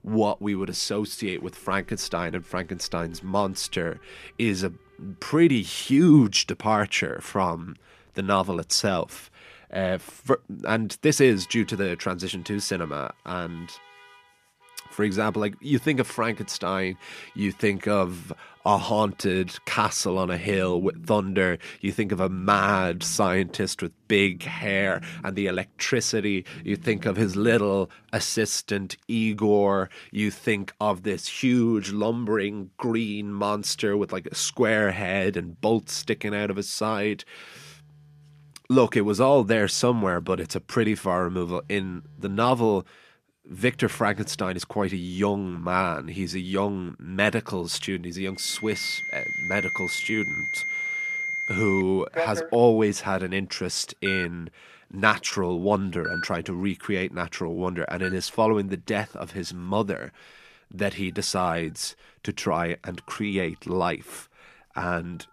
what we would associate with Frankenstein and Frankenstein's monster is a Pretty huge departure from the novel itself. Uh, for, and this is due to the transition to cinema and. For example like you think of Frankenstein you think of a haunted castle on a hill with thunder you think of a mad scientist with big hair and the electricity you think of his little assistant Igor you think of this huge lumbering green monster with like a square head and bolts sticking out of his side Look it was all there somewhere but it's a pretty far removal in the novel Victor Frankenstein is quite a young man. He's a young medical student. He's a young Swiss uh, medical student who has always had an interest in natural wonder and trying to recreate natural wonder. And it is following the death of his mother that he decides to try and create life. And